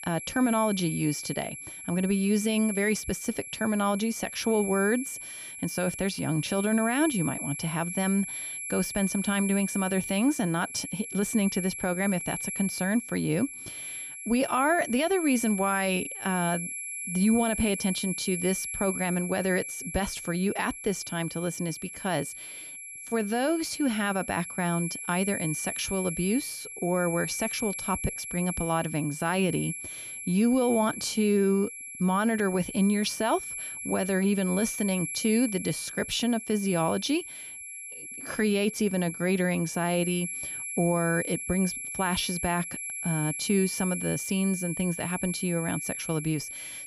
uh, terminology used today. I'm going to be using very specific terminology, sexual words. And so, if there's young children around, you might want to have them go spend some time doing some other things and not h- listening to this program if that's a concern for you. We are the other reason why uh, you want to pay attention to this program and whether it's best for you at this time to listen is because for those who have a background either in sexual abuse or where sexual topics bring up a lot of anxiety you will want to monitor within yourself whether even listening to the description of physiology creates even a greater anxiety or it brings flashes back uh, to some of the scenes and things that happen to you around sexual abuse